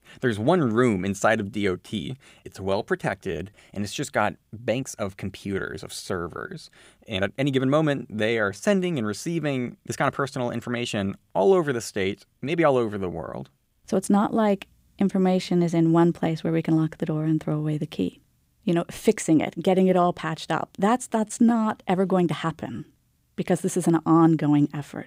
There's one room inside of DOT. It's well protected and it's just got banks of computers of servers. And at any given moment, they are sending and receiving this kind of personal information all over the state, maybe all over the world. So it's not like information is in one place where we can lock the door and throw away the key. You know, fixing it, getting it all patched up. That's that's not ever going to happen because this is an ongoing